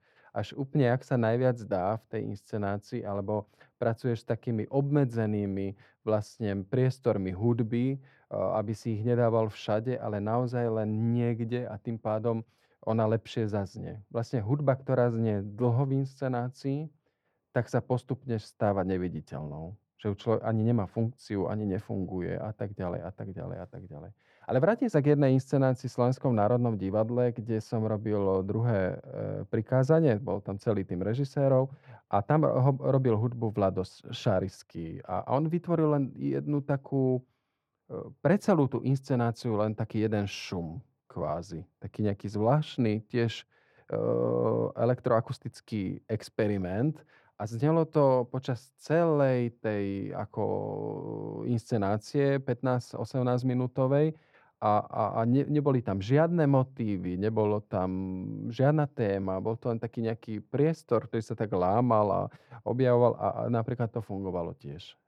až úplne, ak sa najviac dá v tej inscenácii, alebo pracuješ s takými obmedzenými vlastne priestormi hudby, aby si ich nedával všade, ale naozaj len niekde a tým pádom ona lepšie zaznie. Vlastne hudba, ktorá znie dlho v inscenácii, tak sa postupne stáva neviditeľnou. Že človek ani nemá funkciu, ani nefunguje a tak ďalej a tak ďalej a tak ďalej. Ale vrátim sa k jednej inscenácii v Slovenskom národnom divadle, kde som robil druhé prikázanie, bol tam celý tým režisérov a tam robil hudbu Vlados Šarisky a on vytvoril len jednu takú, pre celú tú inscenáciu len taký jeden šum kvázi. Taký nejaký zvláštny tiež, elektroakustický experiment a znelo to počas celej tej ako inscenácie 15-18 minútovej a, a, a neboli tam žiadne motívy, nebolo tam žiadna téma, bol to len taký nejaký priestor, ktorý sa tak lámal a objavoval a napríklad to fungovalo tiež.